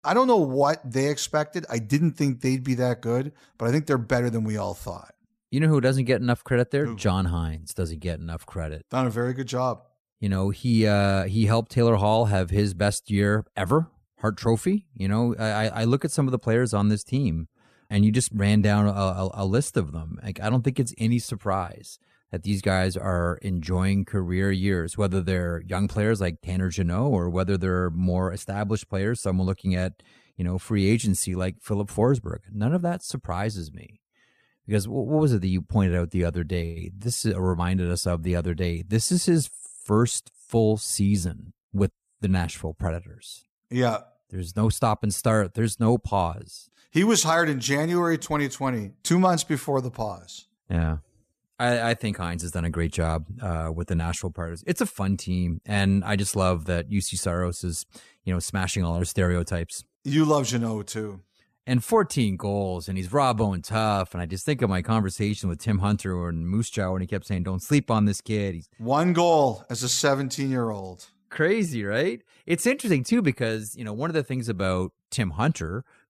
I don't know what they expected. I didn't think they'd be that good, but I think they're better than we all thought. You know who doesn't get enough credit there? Who? John Hines doesn't get enough credit. Done a very good job. You know, he, uh, he helped Taylor Hall have his best year ever. Heart trophy. You know, I, I look at some of the players on this team and you just ran down a, a, a list of them. Like, I don't think it's any surprise that these guys are enjoying career years, whether they're young players like Tanner Janot or whether they're more established players, someone looking at, you know, free agency like Philip Forsberg. None of that surprises me. Because what was it that you pointed out the other day? This reminded us of the other day. This is his first full season with the Nashville Predators. Yeah, there's no stop and start. There's no pause. He was hired in January 2020, two months before the pause. Yeah, I, I think Hines has done a great job uh, with the Nashville Predators. It's a fun team, and I just love that UC Saros is, you know, smashing all our stereotypes. You love Geno too. And fourteen goals, and he's raw bone tough. And I just think of my conversation with Tim Hunter and Moose Jaw, and he kept saying, "Don't sleep on this kid." He's one goal as a seventeen-year-old, crazy, right? It's interesting too because you know one of the things about Tim Hunter,